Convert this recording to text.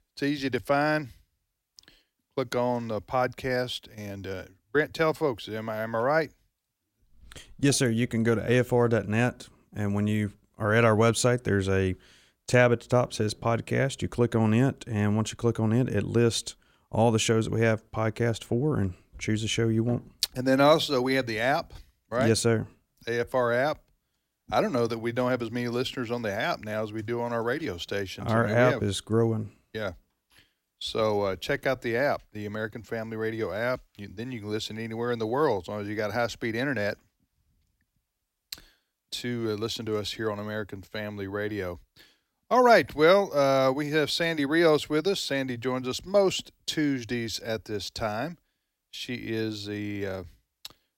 It's easy to find. Click on the podcast. And Brent, uh, tell folks, am I, am I right? Yes, sir. You can go to afr.net, and when you are at our website, there's a tab at the top says podcast. You click on it, and once you click on it, it lists all the shows that we have podcast for, and choose the show you want. And then also we have the app. Right. Yes, sir. Afr app. I don't know that we don't have as many listeners on the app now as we do on our radio stations Our right? app have... is growing. Yeah. So uh, check out the app, the American Family Radio app. You, then you can listen anywhere in the world as long as you got high speed internet. To listen to us here on American Family Radio. All right, well, uh, we have Sandy Rios with us. Sandy joins us most Tuesdays at this time. She is the